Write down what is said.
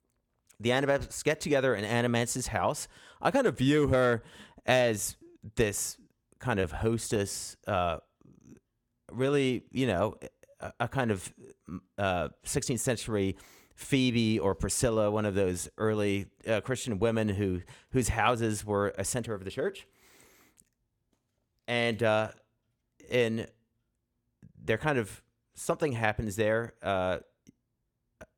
the Anabaptists get together in mance's house. I kind of view her as this kind of hostess, uh, really, you know, a, a kind of uh, 16th century. Phoebe or Priscilla, one of those early uh, Christian women who, whose houses were a center of the church, and uh, in there, kind of something happens there